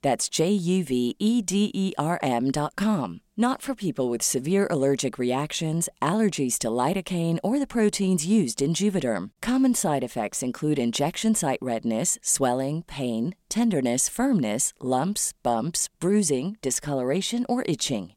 That's J U V E D E R M.com. Not for people with severe allergic reactions, allergies to lidocaine, or the proteins used in juvederm. Common side effects include injection site redness, swelling, pain, tenderness, firmness, lumps, bumps, bruising, discoloration, or itching.